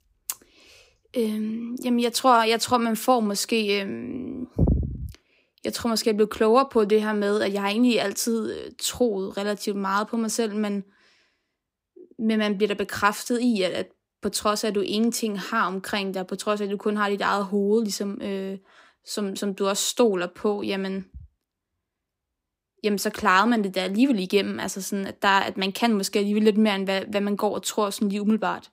Øhm, jamen jeg tror, jeg tror, man får måske... Øhm jeg tror måske, jeg blevet klogere på det her med, at jeg har egentlig altid troet relativt meget på mig selv, men, men man bliver da bekræftet i, at, at, på trods af, at du ingenting har omkring dig, på trods af, at du kun har dit eget hoved, ligesom, øh, som, som, du også stoler på, jamen, jamen så klarede man det der alligevel igennem, altså sådan, at, der, at man kan måske alligevel lidt mere, end hvad, hvad man går og tror sådan lige umiddelbart.